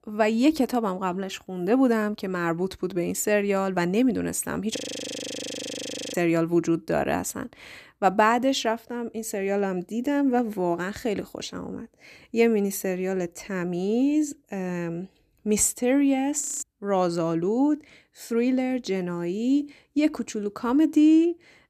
و یه کتابم قبلش خونده بودم که مربوط بود به این سریال و نمیدونستم هیچ سریال وجود داره اصلا و بعدش رفتم این سریالم دیدم و واقعا خیلی خوشم آمد یه مینی سریال تمیز ام... رازآلود ثریلر جنایی یک کوچولو کامدی